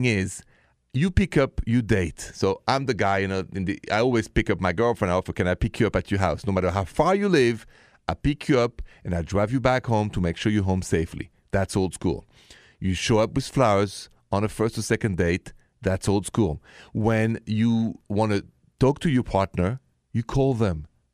is, you pick up, you date. So I'm the guy, you know. In the, I always pick up my girlfriend. I offer, can I pick you up at your house? No matter how far you live, I pick you up and I drive you back home to make sure you're home safely. That's old school. You show up with flowers on a first or second date. That's old school. When you want to talk to your partner, you call them.